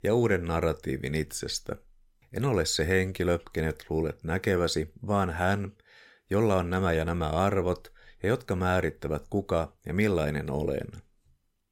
ja uuden narratiivin itsestä. En ole se henkilö, kenet luulet näkeväsi, vaan hän, jolla on nämä ja nämä arvot, ja jotka määrittävät kuka ja millainen olen.